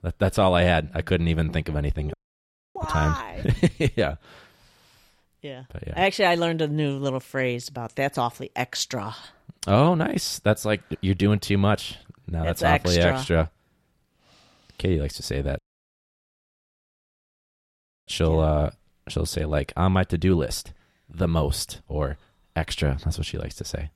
That, that's all I had. I couldn't even think of anything why? at the time. yeah. Yeah. But yeah. Actually I learned a new little phrase about that's awfully extra. Oh, nice. That's like you're doing too much. Now that's, that's extra. awfully extra. Katie likes to say that. She'll yeah. uh she'll say like on my to-do list the most or extra. That's what she likes to say.